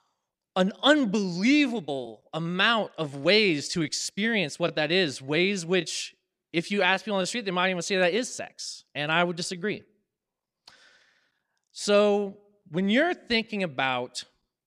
an unbelievable amount of ways to experience what that is ways which if you ask people on the street they might even say that is sex and i would disagree so when you're thinking about